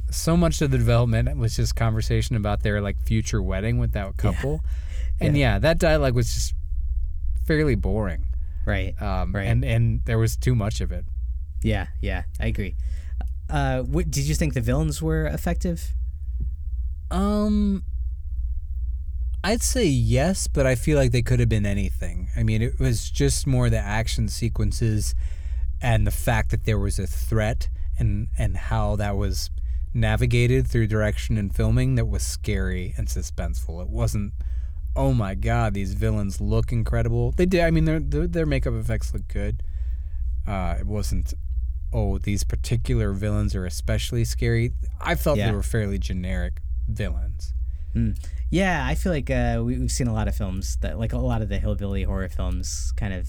so much of the development was just conversation about their like future wedding with that couple yeah. and yeah. yeah that dialogue was just fairly boring right, um, right. And, and there was too much of it yeah yeah i agree uh, what, did you think the villains were effective um i'd say yes but i feel like they could have been anything i mean it was just more the action sequences and the fact that there was a threat and, and how that was navigated through direction and filming that was scary and suspenseful. It wasn't, oh my God, these villains look incredible. They did. I mean, they're, they're, their makeup effects look good. Uh, it wasn't, oh, these particular villains are especially scary. I felt yeah. they were fairly generic villains. Mm. Yeah, I feel like uh, we, we've seen a lot of films that, like a lot of the Hillbilly horror films, kind of